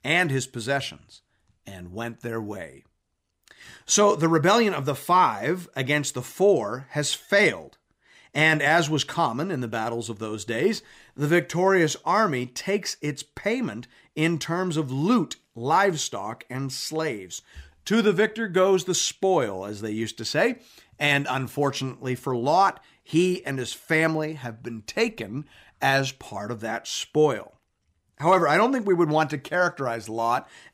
and his possessions and went their way. So the rebellion of the five against the four has failed. And as was common in the battles of those days, the victorious army takes its payment in terms of loot. Livestock and slaves. To the victor goes the spoil, as they used to say. And unfortunately for Lot, he and his family have been taken as part of that spoil. However, I don't think we would want to characterize Lot